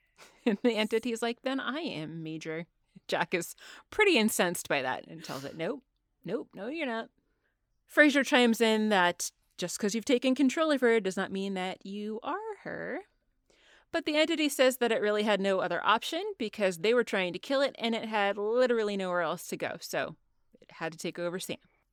and the entity is like then i am major Jack is pretty incensed by that and tells it, nope, nope, no, you're not. Frasier chimes in that just because you've taken control of her does not mean that you are her. But the entity says that it really had no other option because they were trying to kill it and it had literally nowhere else to go. So it had to take over Sam.